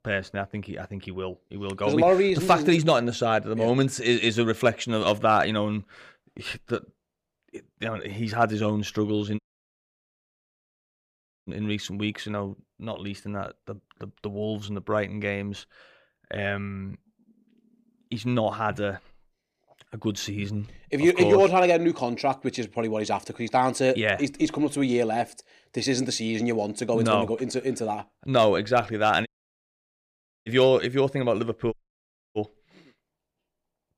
personally, I think he, I think he will, he will go. We, the new. fact that he's not in the side at the yeah. moment is, is a reflection of, of that, you know, and that, it, you know, he's had his own struggles in, in recent weeks. You know, not least in that the, the, the Wolves and the Brighton games. Um, he's not had a a good season. If you're, if you're trying to get a new contract, which is probably what he's after, because he's down to yeah. he's, he's come up to a year left. This isn't the season you want to go. No. go into into that. No, exactly that. And if you're if you're thinking about Liverpool, and